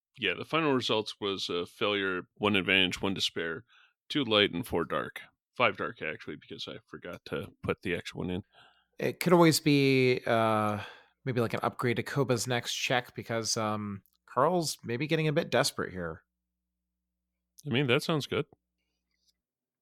Yeah, the final results was a failure, one advantage, one despair, two light and four dark. Five dark actually, because I forgot to put the extra one in. It could always be uh maybe like an upgrade to Koba's next check because um Carl's maybe getting a bit desperate here. I mean, that sounds good.